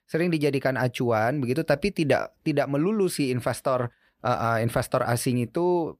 sering dijadikan acuan begitu tapi tidak tidak melulu sih investor uh, investor asing itu